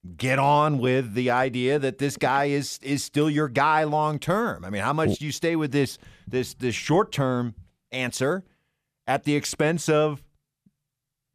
get on with the idea that this guy is is still your guy long term? I mean, how much well, do you stay with this this this short term answer at the expense of